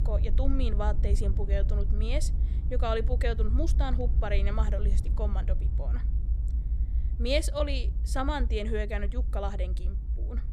ja tummiin vaatteisiin pukeutunut mies, joka oli pukeutunut mustaan huppariin ja mahdollisesti kommandopipoona. Mies oli samantien tien hyökännyt Jukkalahden kimppuun.